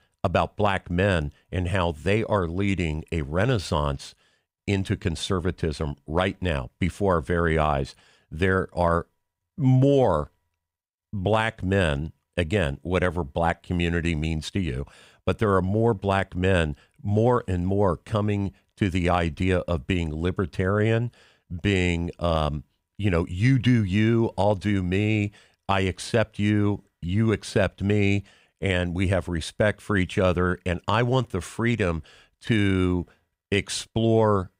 about black men and how they are leading a renaissance into conservatism right now before our very eyes. There are more black men, again, whatever black community means to you, but there are more black men more and more coming to the idea of being libertarian, being um, you know, you do you, I'll do me. I accept you, you accept me, and we have respect for each other. And I want the freedom to explore